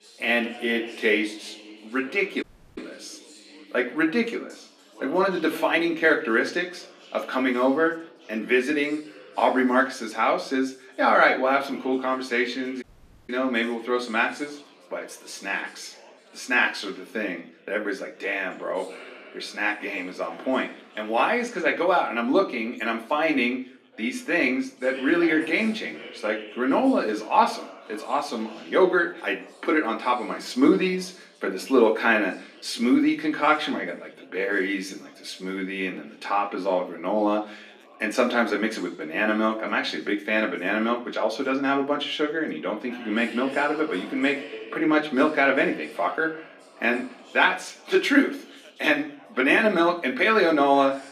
and it tastes ridiculous. Like ridiculous. Like one of the defining characteristics of coming over and visiting Aubrey Marcus's house is, yeah, all right, we'll have some cool conversations. You know, maybe we'll throw some axes, but it's the snacks. The snacks are the thing that everybody's like, damn, bro, your snack game is on point. And why is because I go out and I'm looking and I'm finding. These things that really are game changers. Like granola is awesome. It's awesome on yogurt. I put it on top of my smoothies for this little kind of smoothie concoction where I got like the berries and like the smoothie, and then the top is all granola. And sometimes I mix it with banana milk. I'm actually a big fan of banana milk, which also doesn't have a bunch of sugar, and you don't think you can make milk out of it, but you can make pretty much milk out of anything, fucker. And that's the truth. And banana milk and paleonola.